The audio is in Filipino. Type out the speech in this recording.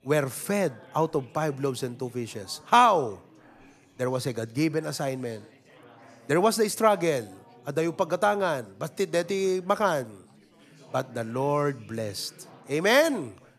were fed out of five loaves and two fishes. How? There was a God-given assignment. There was the struggle. Aday pagkatangan. Basti deti makan. But the Lord blessed. Amen?